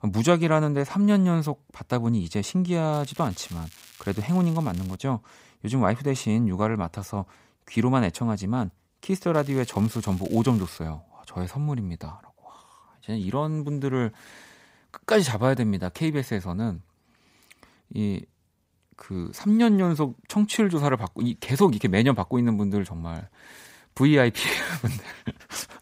무작위라는데 (3년) 연속 받다보니 이제 신기하지도 않지만 그래도 행운인 건 맞는 거죠 요즘 와이프 대신 육아를 맡아서 귀로만 애청하지만 키스 라디오의 점수 전부 (5점) 줬어요 와, 저의 선물입니다 와, 이제 이런 분들을 끝까지 잡아야 됩니다 (KBS에서는) 이 그, 3년 연속 청취율 조사를 받고, 계속 이렇게 매년 받고 있는 분들, 정말. VIP 분들.